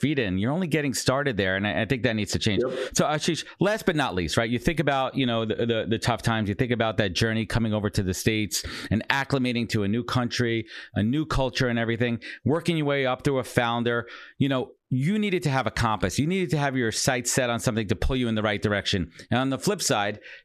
in. You're only getting started there. And I, I think that needs to change. Yep. So, Ashish, last but not least, right, you think about, you know, the, the, the tough times. You think about that journey coming over to the state. And acclimating to a new country, a new culture, and everything, working your way up through a founder, you know, you needed to have a compass. You needed to have your sights set on something to pull you in the right direction. And on the flip side,